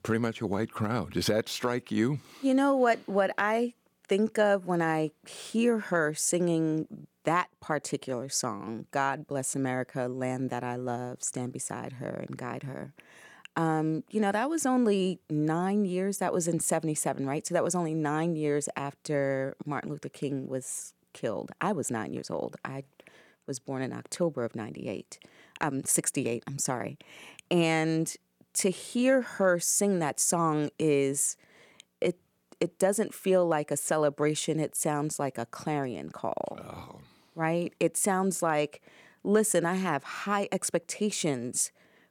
pretty much a white crowd. Does that strike you? You know what? What I think of when i hear her singing that particular song god bless america land that i love stand beside her and guide her um, you know that was only nine years that was in 77 right so that was only nine years after martin luther king was killed i was nine years old i was born in october of 98 um, 68 i'm sorry and to hear her sing that song is it doesn't feel like a celebration it sounds like a clarion call oh. right it sounds like listen i have high expectations